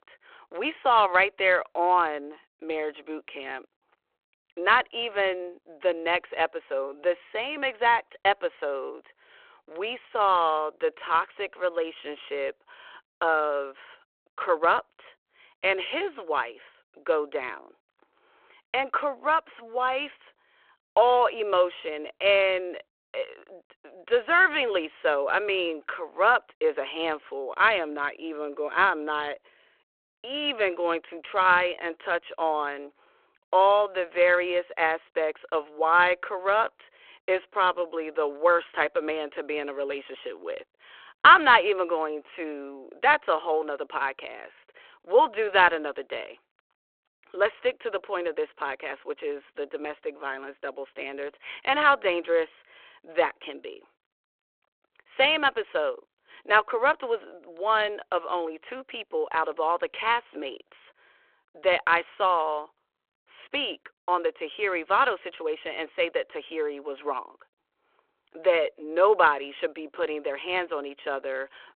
We saw right there on Marriage Boot Camp, not even the next episode, the same exact episode, we saw the toxic relationship of Corrupt and his wife go down. And Corrupt's wife, all emotion, and Deservingly so. I mean, corrupt is a handful. I am not even going, I'm not even going to try and touch on all the various aspects of why corrupt is probably the worst type of man to be in a relationship with. I'm not even going to, that's a whole nother podcast. We'll do that another day. Let's stick to the point of this podcast, which is the domestic violence double standards and how dangerous that can be. Same episode. Now, Corrupt was one of only two people out of all the castmates that I saw speak on the Tahiri Vado situation and say that Tahiri was wrong, that nobody should be putting their hands on each other,